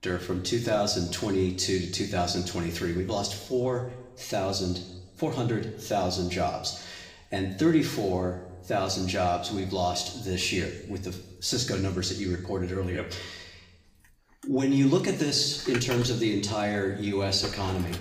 from two thousand twenty two to two thousand and twenty three we've lost four thousand four hundred thousand jobs and thirty four thousand jobs we've lost this year with the Cisco numbers that you reported earlier. Yep. When you look at this in terms of the entire US economy,